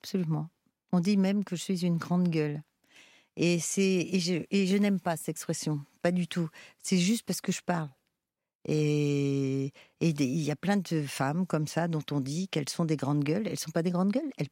On dit même que je suis une grande gueule, et c'est et je, et je n'aime pas cette expression, pas du tout. C'est juste parce que je parle, et, et il y a plein de femmes comme ça dont on dit qu'elles sont des grandes gueules. Elles ne sont pas des grandes gueules,